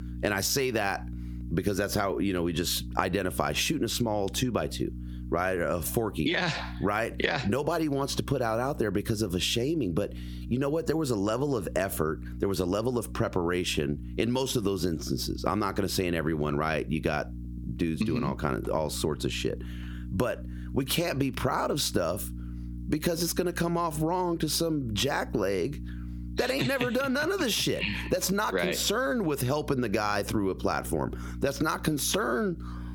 and i say that because that's how you know we just identify shooting a small two by two right a forky yeah right yeah nobody wants to put out out there because of a shaming but you know what there was a level of effort there was a level of preparation in most of those instances i'm not gonna say in everyone right you got Dudes doing mm-hmm. all kinds of all sorts of shit, but we can't be proud of stuff because it's gonna come off wrong to some jackleg that ain't never done none of this shit. That's not right. concerned with helping the guy through a platform, that's not concerned